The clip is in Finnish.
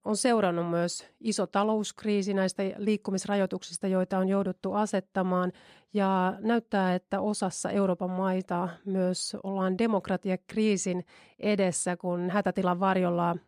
on seurannut myös iso talouskriisi näistä liikkumisrajoituksista, joita on jouduttu asettamaan ja näyttää, että osassa Euroopan maita myös ollaan demokratiakriisin edessä, kun hätätilan varjolla